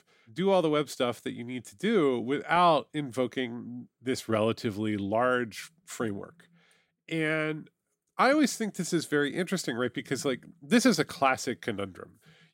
do all the web stuff that you need to do without invoking this relatively large framework. And I always think this is very interesting, right? Because like this is a classic conundrum.